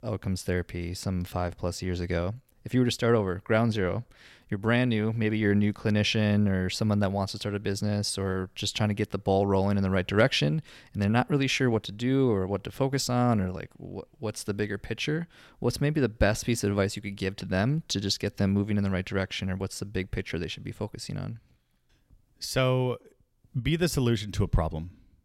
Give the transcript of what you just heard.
outcomes therapy some five plus years ago. If you were to start over ground zero, you're brand new, maybe you're a new clinician or someone that wants to start a business or just trying to get the ball rolling in the right direction and they're not really sure what to do or what to focus on or like what's the bigger picture. What's maybe the best piece of advice you could give to them to just get them moving in the right direction or what's the big picture they should be focusing on? So be the solution to a problem.